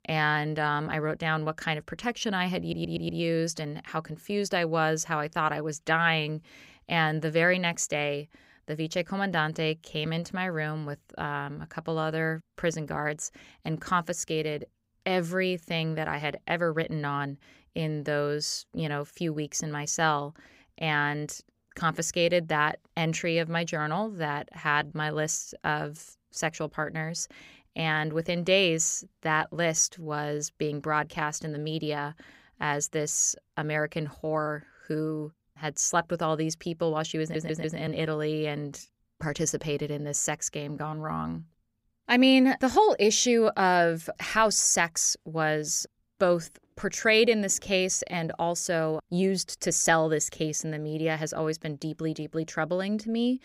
and um, i wrote down what kind of protection i had used and how confused i was how i thought i was dying and the very next day the vice comandante came into my room with um, a couple other prison guards and confiscated everything that i had ever written on in those you know few weeks in my cell and confiscated that entry of my journal that had my list of sexual partners and within days that list was being broadcast in the media as this american whore who had slept with all these people while she was in italy and participated in this sex game gone wrong I mean, the whole issue of how sex was both portrayed in this case and also used to sell this case in the media has always been deeply, deeply troubling to me